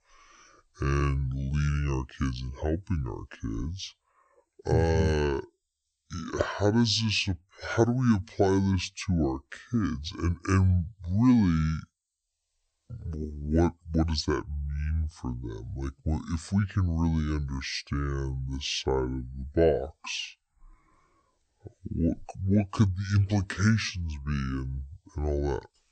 and leading our kids and helping our kids. Mm -hmm. uh, How does this? How do we apply this to our kids? And and really, what what does that mean for them? Like if we can really understand this side of the box. What, what could the implications be and all that?